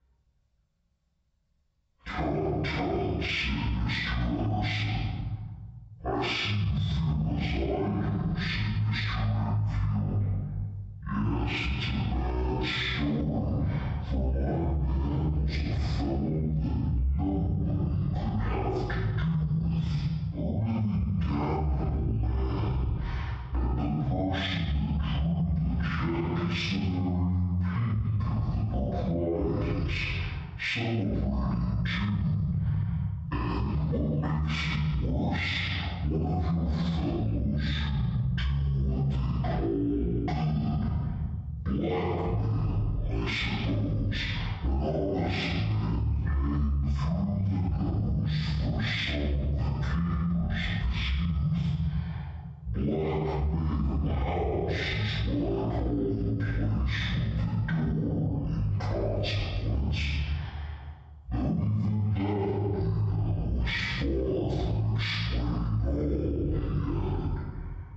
"tut, tut!" said mr. utterson. "i see you feel as i do," said mr. enfield. "yes, it's a bad story, for my man was a fellow that nobody could have to do with a really damnable man; and the person that drew the cheque is the very pink of the proprieties celebrated, too. And, what makes it worse, one of your fellows who do what they call good-blackmail, I suppose-an honest man paying through the nose for some of the capers of his youth. Blackmail house is what I call the place with the door, in consequence. Though even that, you know, is far from explaining all," he added,